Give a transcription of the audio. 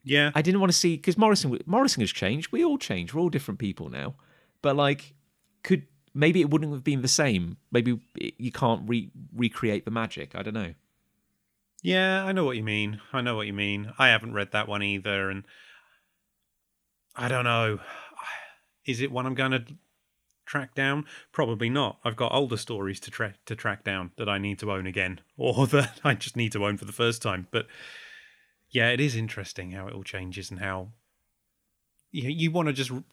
Yeah. I didn't want to see because Morrison. Morrison has changed. We all change. We're all different people now. But like, could. Maybe it wouldn't have been the same. Maybe you can't re- recreate the magic. I don't know. Yeah, I know what you mean. I know what you mean. I haven't read that one either, and I don't know. Is it one I'm going to track down? Probably not. I've got older stories to tra- to track down that I need to own again, or that I just need to own for the first time. But yeah, it is interesting how it all changes, and how you, you want to just